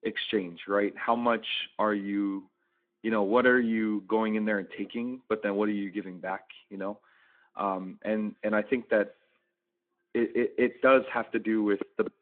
exchange, right? How much are you, you know, what are you going in there and taking? But then what are you giving back? You know, um, and and I think that it, it it does have to do with the